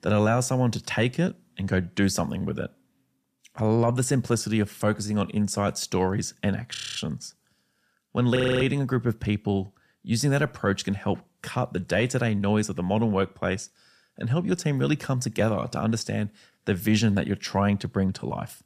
that allows someone to take it and go do something with it. I love the simplicity of focusing on insights, stories, and actions. When leading a group of people, using that approach can help cut the day-to-day noise of the modern workplace. And help your team really come together to understand the vision that you're trying to bring to life.